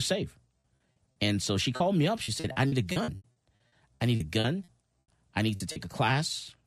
safe. And so she called me up she said I need a gun. I need a gun? I need to take a class.